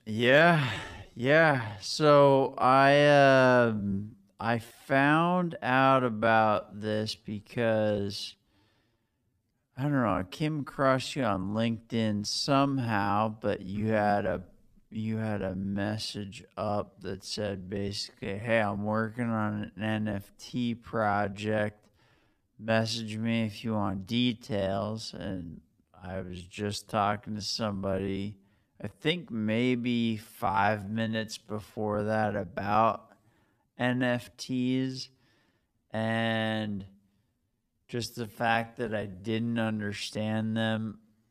Yeah, yeah. So I um I found out about this because I don't know. I came across you on LinkedIn somehow, but you had a you had a message up that said basically, "Hey, I'm working on an NFT project. Message me if you want details." And I was just talking to somebody, I think maybe five minutes before that about NFTs. And just the fact that I didn't understand them